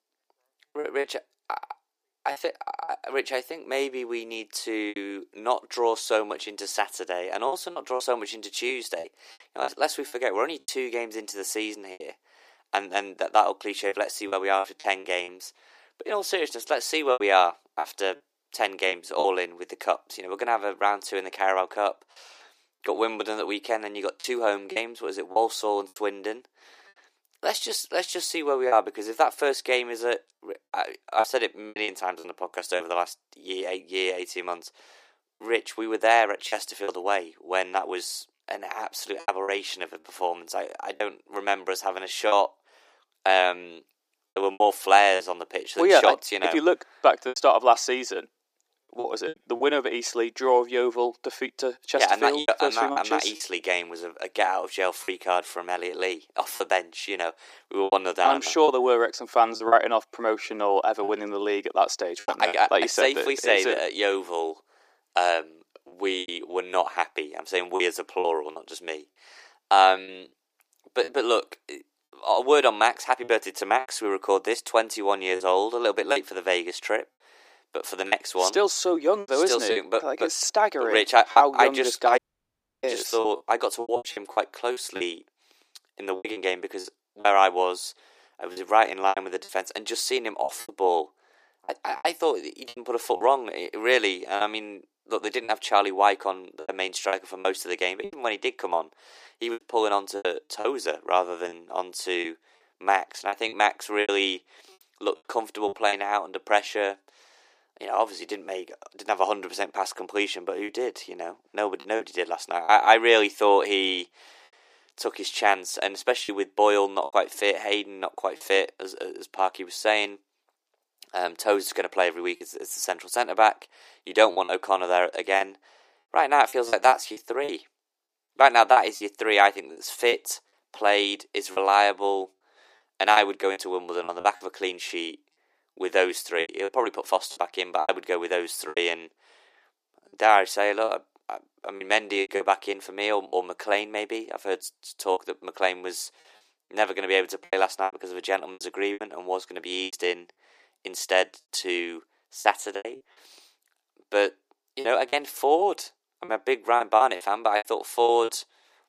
Rich. I- I think, Rich. I think maybe we need to not draw so much into Saturday, and also not draw so much into Tuesday, you know, lest we forget we're only two games into the season here, and then that old cliche of let's see where we are after ten games. But in all seriousness, let's see where we are after ten games. All in with the cups, you know. We're going to have a round two in the Carroll Cup. Got Wimbledon that weekend. Then you got two home games. What is it, Walsall and Swindon? Let's just let's just see where we are because if that first game is a, I've said it million times on the podcast over the last year, eight year, eighteen months. Rich, we were there at Chesterfield away when that was an absolute aberration of a performance. I I don't remember us having a shot. Um, there were more flares on the pitch than well, yeah, shots. I, you know, if you look back to the start of last season what was it the win over Eastleigh draw of Yeovil defeat to Chesterfield yeah, and, and, and that Eastleigh game was a, a get out of jail free card from Elliot Lee off the bench you know we were one of them I'm sure there and were and fans writing off promotion or ever winning the league at that stage weren't I, there? Like I, you I said, safely that, say it? that at Yeovil um, we were not happy I'm saying we as a plural not just me um, but, but look a word on Max happy birthday to Max we record this 21 years old a little bit late for the Vegas trip but for the next one, still so young though, still isn't he? It? But, like but, it's staggering. Rich, I just I, I just, guy I just thought I got to watch him quite closely in the Wigan game because where I was, I was right in line with the defense and just seeing him off the ball, I I thought he didn't put a foot wrong really. And I mean, look, they didn't have Charlie Wyke on their main striker for most of the game, but even when he did come on, he was pulling onto Tozer rather than onto Max, and I think Max really looked comfortable playing out under pressure. You know, obviously didn't make didn't have hundred percent pass completion, but who did you know nobody nobody did last night I, I really thought he took his chance and especially with Boyle not quite fit Hayden not quite fit as as parky was saying um toes is going to play every week as as the central center back you don't want O'Connor there again right now it feels like that's your three right now that is your three I think that's fit played is reliable, and I would go into Wimbledon on the back of a clean sheet. With those three, he'll probably put Foster back in, but I would go with those three. And, and dare I say, look, I, I, I mean, Mendy would go back in for me, or, or McLean maybe. I've heard t- talk that McLean was never going to be able to play last night because of a gentleman's agreement and was going to be eased in instead to Saturday. But you know, again, Ford, I'm a big Ryan Barnett fan, but I thought Ford